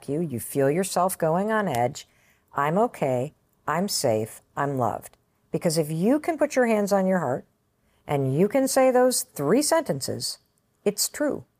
you you feel yourself going on edge i'm okay i'm safe i'm loved because if you can put your hands on your heart and you can say those three sentences it's true